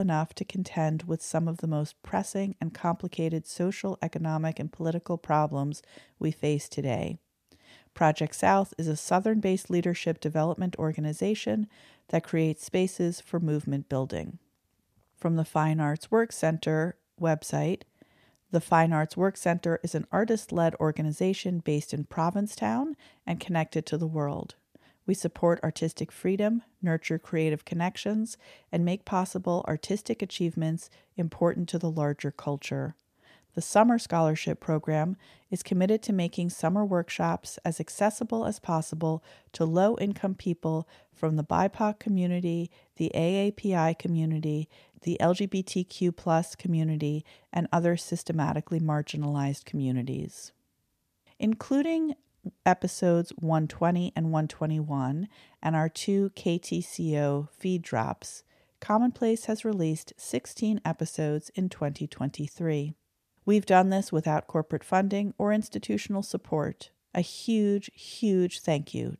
enough to contend with some of the most pressing and complicated social, economic, and political problems we face today. Project South is a Southern based leadership development organization that creates spaces for movement building. From the Fine Arts Work Center website, the Fine Arts Work Center is an artist-led organization based in Provincetown and connected to the world. We support artistic freedom, nurture creative connections, and make possible artistic achievements important to the larger culture. The Summer Scholarship Program is committed to making summer workshops as accessible as possible to low-income people from the BIPOC community, the AAPI community, the LGBTQ plus community, and other systematically marginalized communities. Including episodes 120 and 121 and our two KTCO feed drops, Commonplace has released 16 episodes in 2023. We've done this without corporate funding or institutional support. A huge, huge thank you